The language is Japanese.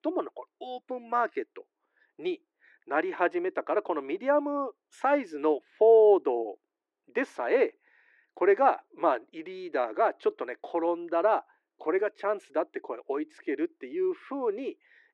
もののオープンマーケットになり始めたからこのミディアムサイズのフォードでさえこれがまあリーダーがちょっとね転んだらこれがチャンスだってこれ追いつけるっていうふうに